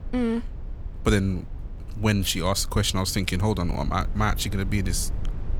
but then when she asked the question I was thinking, hold on, am I, am I actually gonna be in this